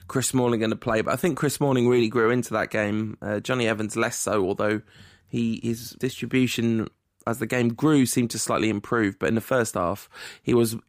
Chris Morning are going to play. But I think Chris Morning really grew into that game. Uh, Johnny Evans less so, although he his distribution as the game grew seemed to slightly improve. But in the first half, he was